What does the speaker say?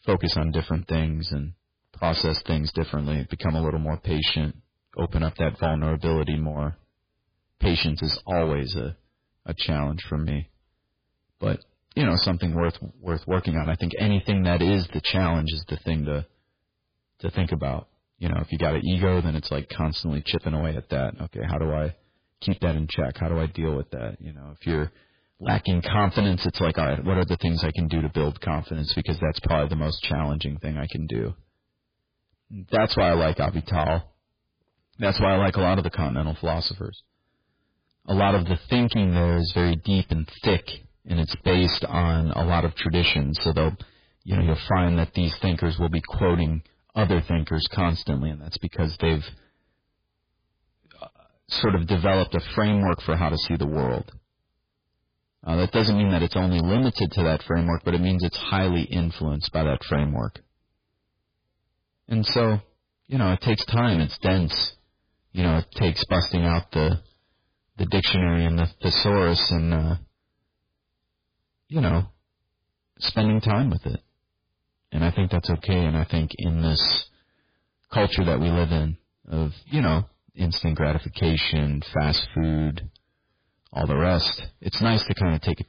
focus on different things and process things differently, become a little more patient, open up that vulnerability more. Patience is always a, a challenge for me, but you know, something worth, worth working on. I think anything that is the challenge is the thing to, to think about, you know, if you got an ego, then it's like constantly chipping away at that. Okay. How do I keep that in check? How do I deal with that? You know, if you're lacking confidence, it's like, all right, what are the things I can do to build confidence? Because that's probably the most challenging thing I can do that's why i like avital that's why i like a lot of the continental philosophers a lot of the thinking there is very deep and thick and it's based on a lot of traditions so they'll you know you'll find that these thinkers will be quoting other thinkers constantly and that's because they've sort of developed a framework for how to see the world uh, that doesn't mean that it's only limited to that framework but it means it's highly influenced by that framework and so you know it takes time, it's dense. you know, it takes busting out the the dictionary and the thesaurus and uh, you know spending time with it. And I think that's okay, and I think in this culture that we live in of you know, instant gratification, fast food, all the rest, it's nice to kind of take